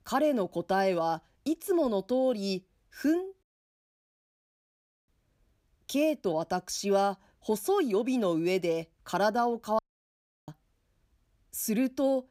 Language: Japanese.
彼の答えはいつもの通りふんケイと私は細い帯の上で体をかわ。すると